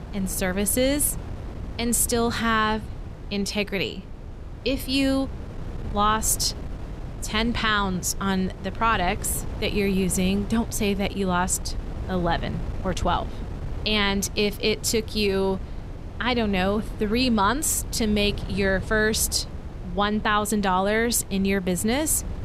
and services and still have integrity. If you lost 10 pounds on the products that you're using, don't say that you lost 11 or 12. And if it took you, I don't know, three months to make your first $1,000 in your business,